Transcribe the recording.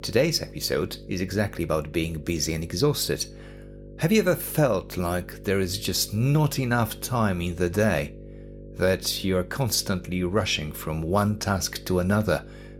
today's episode is exactly about being busy and exhausted have you ever felt like there is just not enough time in the day that you're constantly rushing from one task to another